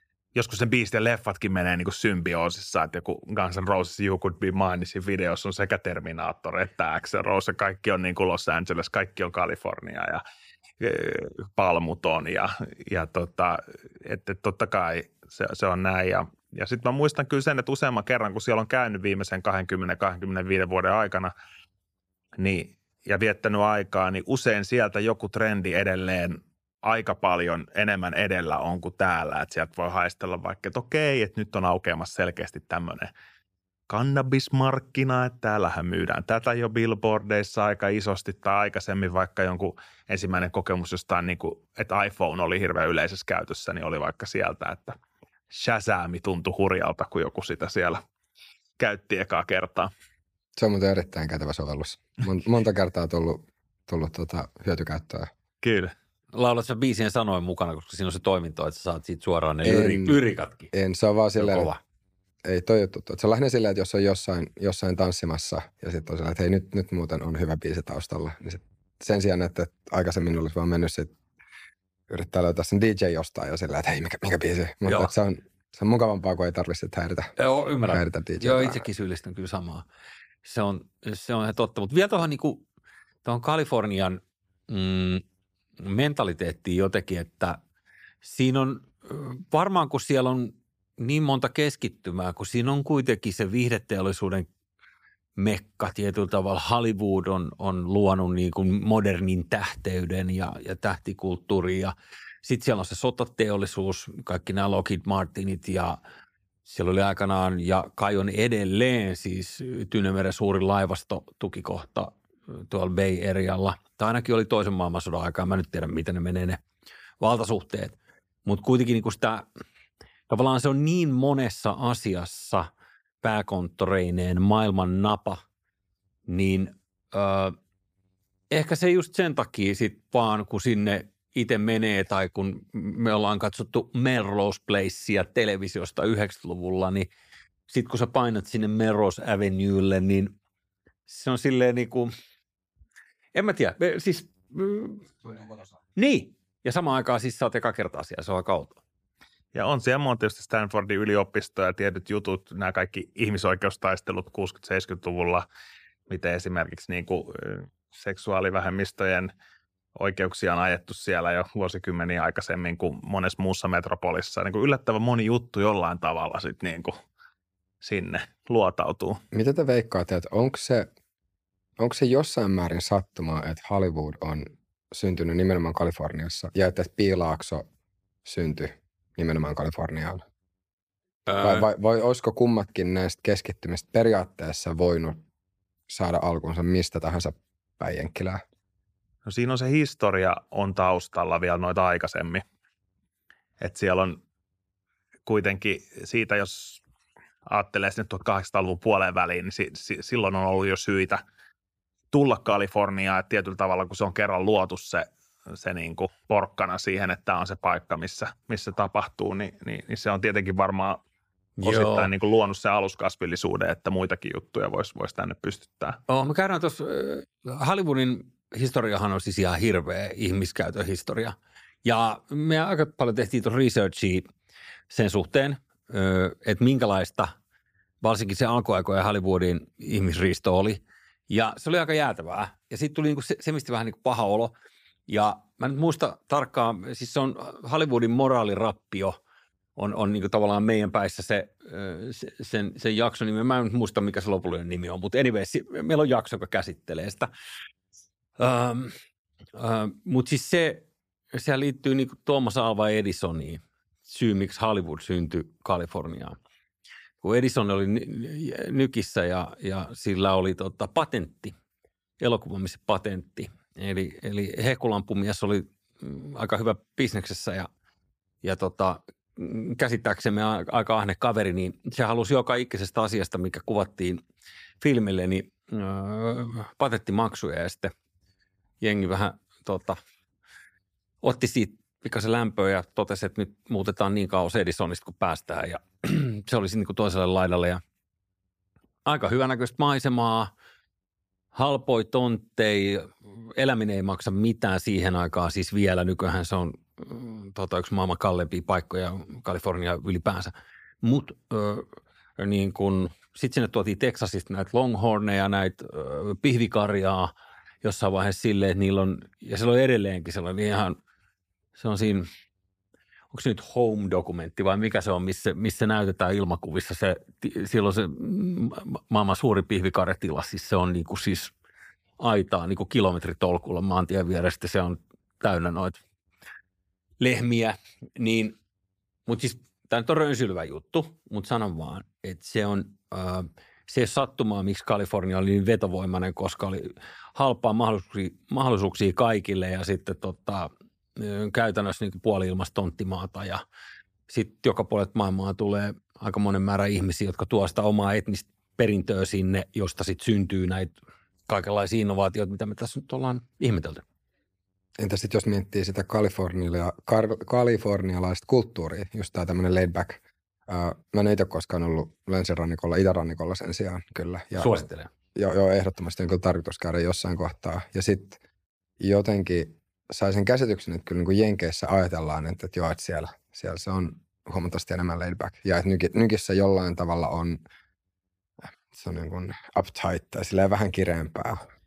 Joskus sen biisten leffatkin menee niin kuin symbioosissa, että joku Guns Roses, You Could Be Mine, niin videossa on sekä Terminator että X Rose. Kaikki on niin kuin Los Angeles, kaikki on Kalifornia ja Palmuton. Ja, ja tota, että totta kai se, se, on näin. Ja, ja sitten mä muistan kyllä sen, että useamman kerran, kun siellä on käynyt viimeisen 20-25 vuoden aikana niin, ja viettänyt aikaa, niin usein sieltä joku trendi edelleen Aika paljon enemmän edellä on kuin täällä, että sieltä voi haistella vaikka, että okei, että nyt on aukeamassa selkeästi tämmöinen kannabismarkkina, että täällähän myydään tätä jo billboardeissa aika isosti, tai aikaisemmin vaikka jonkun ensimmäinen kokemus jostain, niin kuin, että iPhone oli hirveän yleisessä käytössä, niin oli vaikka sieltä, että Shazami tuntui hurjalta, kun joku sitä siellä käytti ekaa kertaa. Se on muuten erittäin kätevä sovellus. Monta kertaa on tullut, tullut tuota hyötykäyttöä. Kyllä. Laulat sä biisien sanoin mukana, koska siinä on se toiminto, että sä saat siitä suoraan ne yri, en, yrikatkin. En, se on vaan sillä Ei, toi juttu. Että se on sillä silleen, että jos on jossain, jossain tanssimassa ja sitten on silleen, että hei, nyt, nyt muuten on hyvä biisi taustalla. Niin sen sijaan, että aikaisemmin olisi vaan mennyt sit yrittää löytää sen DJ jostain ja silleen, että hei, mikä, mikä biisi. Mutta se on, se on mukavampaa, kun ei tarvitse häiritä, häiritä DJ. Joo, itsekin syyllistän kyllä samaa. Se on, se on ihan totta. Mutta vielä tuohon, niinku, tuohon Kalifornian... Mm, mentaliteettiin jotenkin, että siinä on varmaan, kun siellä on niin monta keskittymää, kun siinä on kuitenkin se viihdeteollisuuden mekka. Tietyllä tavalla Hollywood on, on luonut niin kuin modernin tähteyden ja tähtikulttuurin, ja, ja sitten siellä on se sotateollisuus, kaikki nämä Lockheed Martinit ja siellä oli aikanaan ja kai on edelleen siis Tyynämeren suuri laivastotukikohta, tuolla Bay Tai ainakin oli toisen maailmansodan aikaa. Mä en nyt tiedän, miten ne menee ne valtasuhteet. Mutta kuitenkin niin kun sitä, tavallaan se on niin monessa asiassa pääkonttoreineen maailman napa, niin ö, ehkä se just sen takia sit vaan, kun sinne ite menee tai kun me ollaan katsottu Melrose Placea televisiosta 90-luvulla, niin sit kun sä painat sinne Melrose Avenuelle, niin se on silleen niin kun, en mä tiedä, me, siis... Me, niin, ja samaan aikaa siis sä oot eka kerta se on aika Ja on siellä mua tietysti Stanfordin yliopisto ja tietyt jutut, nämä kaikki ihmisoikeustaistelut 60-70-luvulla, miten esimerkiksi niin kuin seksuaalivähemmistöjen oikeuksia on ajettu siellä jo vuosikymmeniä aikaisemmin kuin monessa muussa metropolissa. Niin kuin yllättävän moni juttu jollain tavalla niin kuin sinne luotautuu. Mitä te veikkaatte, että onko se Onko se jossain määrin sattumaa, että Hollywood on syntynyt nimenomaan Kaliforniassa ja että piilaakso syntyi nimenomaan Kalifornialla? Vai, vai, vai olisiko kummatkin näistä keskittymistä periaatteessa voinut saada alkunsa mistä tahansa päijänkilää? No siinä on se historia on taustalla vielä noita aikaisemmin. Et siellä on kuitenkin siitä, jos ajattelee 1800-luvun puoleen väliin, niin si- si- silloin on ollut jo syitä tulla Kaliforniaan, että tietyllä tavalla, kun se on kerran luotu se, se niin kuin porkkana siihen, että tämä on se paikka, missä, missä tapahtuu, niin, niin, niin se on tietenkin varmaan Joo. osittain niin kuin luonut se aluskasvillisuuden, että muitakin juttuja voisi vois tänne pystyttää. Oh, me käydään tuossa, Hollywoodin historiahan on hirveä ihmiskäytön Ja me aika paljon tehtiin tuossa researchia sen suhteen, että minkälaista, varsinkin se alkoaikoja Hollywoodin ihmisriisto oli, ja se oli aika jäätävää. Ja sitten tuli se, se, mistä vähän niin kuin paha olo. Ja mä nyt muista tarkkaan, siis se on Hollywoodin moraalirappio, on, on niin kuin tavallaan meidän päissä se, se, sen, sen jakson nimi. Mä en muista, mikä se lopullinen nimi on, mutta anyway, meillä on jakso, joka käsittelee sitä. Ähm, ähm, mutta siis se, liittyy niin Tuomas Alva Edisoniin, syy miksi Hollywood syntyi Kaliforniaan. Kun Edison oli nykissä ja, ja sillä oli tota patentti, elokuvaamisen patentti, eli, eli hekulampumies oli aika hyvä bisneksessä ja, ja tota, käsittääksemme aika ahne kaveri, niin se halusi joka ikkisestä asiasta, mikä kuvattiin filmille, niin öö, patenttimaksuja ja sitten jengi vähän tota, otti siitä pikaisen lämpöä ja totesi, että nyt muutetaan niin kauan Edisonista kun päästään ja se oli toisella toiselle laidalle. Ja aika hyvänäköistä maisemaa, halpoi tonttei, eläminen ei maksa mitään siihen aikaan. Siis vielä nykyään se on yksi maailman kalleimpia paikkoja Kalifornia ylipäänsä. Mutta äh, niin sitten sinne tuotiin Teksasista näitä longhorneja, näitä äh, pihvikarjaa jossain vaiheessa silleen, että niillä on, ja se on edelleenkin, se se on siinä onko se nyt home-dokumentti vai mikä se on, missä, missä näytetään ilmakuvissa. Se, t- silloin se maailman suuri pihvikarjatila, siis se on niin siis aitaa niin kilometritolkulla maantien vierestä, se on täynnä noita lehmiä. Niin, mutta siis tämä on rönsylvä juttu, mutta sanon vaan, että se on... Äh, se ei ole sattumaa, miksi Kalifornia oli niin vetovoimainen, koska oli halpaa mahdollisuuksia, mahdollisuuksia kaikille ja sitten tota, käytännössä niin puoli-ilmastonttimaata ja sitten joka puolet maailmaa tulee aika monen määrä ihmisiä, jotka tuosta omaa etnistä perintöä sinne, josta sitten syntyy näitä kaikenlaisia innovaatioita, mitä me tässä nyt ollaan ihmetelty. Entä sitten jos miettii sitä Kalifornia, kar- kalifornialaista kulttuuria, just tämä tämmöinen laid back. Mä ole koskaan ollut länsirannikolla, itärannikolla sen sijaan kyllä. Ja Suosittelen. Joo, jo, ehdottomasti on kyllä tarkoitus käydä jossain kohtaa. Ja sitten jotenkin Saisin käsityksen, että kyllä niin kuin jenkeissä ajatellaan, että, joo, että siellä, siellä se on huomattavasti enemmän laid back. Ja nykissä jollain tavalla on, on niin uptight tai vähän kireempää.